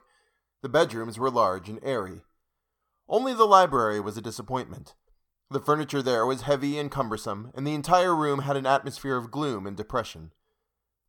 The bedrooms were large and airy. Only the library was a disappointment. The furniture there was heavy and cumbersome, and the entire room had an atmosphere of gloom and depression.